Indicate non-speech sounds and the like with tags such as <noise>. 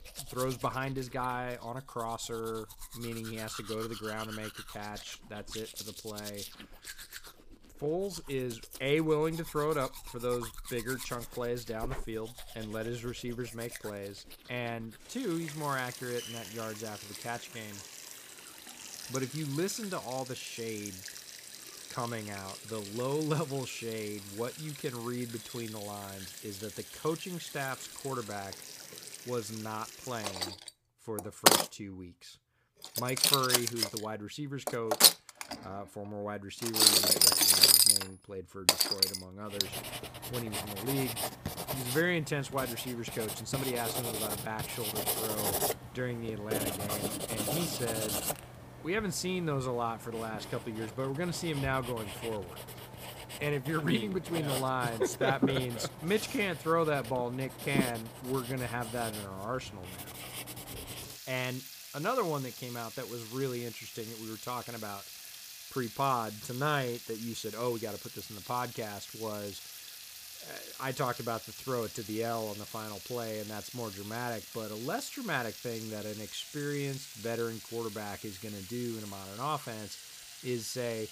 throws behind his guy on a crosser, meaning he has to go to the ground to make the catch. That's it for the play. Foles is a willing to throw it up for those bigger chunk plays down the field and let his receivers make plays. And two, he's more accurate in that yards after the catch game. But if you listen to all the shade. Coming out the low level shade, what you can read between the lines is that the coaching staff's quarterback was not playing for the first two weeks. Mike Furry, who's the wide receivers coach, uh, former wide receiver, you might recognize his name. He played for Detroit, among others, when he was in the league. He's a very intense wide receivers coach, and somebody asked him about a back shoulder throw during the Atlanta game, and he said, we haven't seen those a lot for the last couple of years, but we're going to see them now going forward. And if you're I reading mean, between yeah. the lines, that <laughs> means Mitch can't throw that ball, Nick can. We're going to have that in our arsenal now. And another one that came out that was really interesting that we were talking about pre pod tonight that you said, oh, we got to put this in the podcast was. I talked about the throw it to the L on the final play, and that's more dramatic. But a less dramatic thing that an experienced veteran quarterback is going to do in a modern offense is say,